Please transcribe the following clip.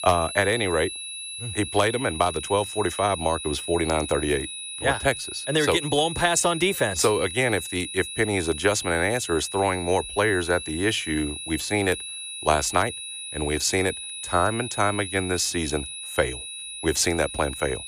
Uh, at any rate, mm. he played them, and by the twelve forty-five mark, it was forty-nine thirty-eight for yeah. Texas, and they were so, getting blown past on defense. So again, if the if Penny's adjustment and answer is throwing more players at the issue, we've seen it last night, and we've seen it time and time again this season. Fail. We've seen that plan fail.